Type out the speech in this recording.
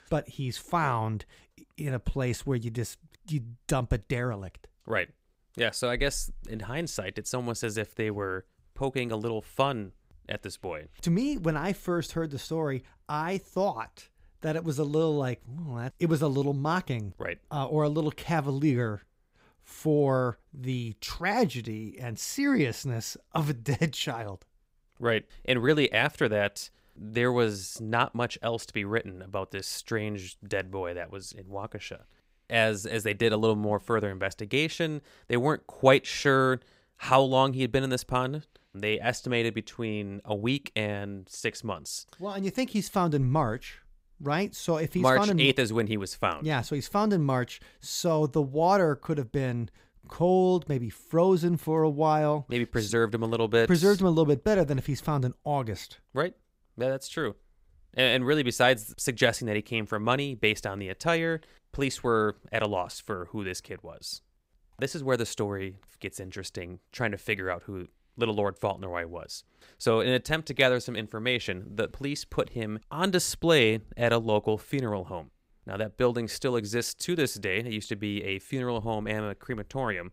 but he's found in a place where you just you dump a derelict right yeah so i guess in hindsight it's almost as if they were poking a little fun at this boy to me when i first heard the story i thought that it was a little like it was a little mocking right uh, or a little cavalier for the tragedy and seriousness of a dead child. Right. And really after that, there was not much else to be written about this strange dead boy that was in Waukesha. As as they did a little more further investigation, they weren't quite sure how long he had been in this pond. They estimated between a week and six months. Well, and you think he's found in March. Right, so if he's March eighth is when he was found. Yeah, so he's found in March. So the water could have been cold, maybe frozen for a while, maybe preserved him a little bit. Preserved him a little bit better than if he's found in August. Right, yeah, that's true. And really, besides suggesting that he came for money based on the attire, police were at a loss for who this kid was. This is where the story gets interesting. Trying to figure out who. Little Lord Faulkner, I was. So, in an attempt to gather some information, the police put him on display at a local funeral home. Now, that building still exists to this day. It used to be a funeral home and a crematorium,